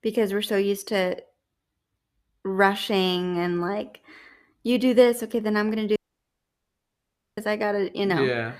because we're so used to rushing and like, you do this, okay, then I'm gonna do because I gotta, you know, yeah,